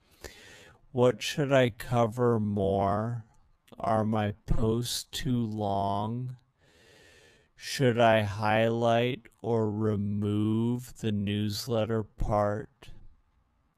What should I cover more? Are my posts too long? Should I highlight or remove the newsletter part?